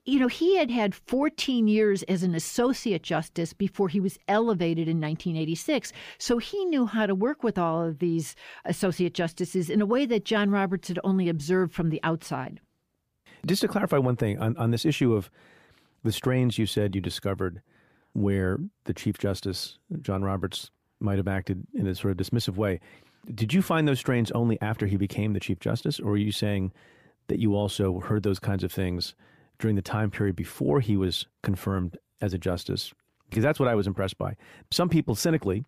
you know, he had had fourteen years as an associate justice before he was elevated in 1986. So he knew how to work with all of these associate justices in a way that John Roberts had only observed from the outside. Just to clarify one thing on on this issue of the strains you said you discovered where the Chief Justice John Roberts might have acted in a sort of dismissive way. Did you find those strains only after he became the Chief Justice, or are you saying that you also heard those kinds of things during the time period before he was confirmed as a justice? Because that's what I was impressed by. Some people cynically